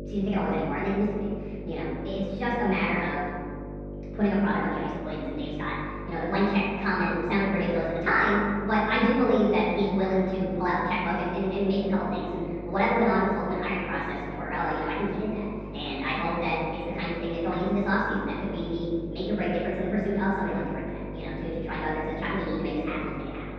season ticket holders anymore, and they used to be. You know, it's just a matter of. Putting a product on the ice that wins. And Dave Scott, you know, the blank check comment sounded ridiculous at the time, but I do believe that he's willing to pull out the checkbook and, and, and make a couple things. And whatever went on in this ultimate hiring process of Tortorella, you know, I think he did that. And I hope that it's the kind of thing that going into this offseason that could be the make or break difference in the pursuit of somebody like DeBrincat, you know, to to try and go out there and says, "Chuck, we need to make this happen. Let's make it happen."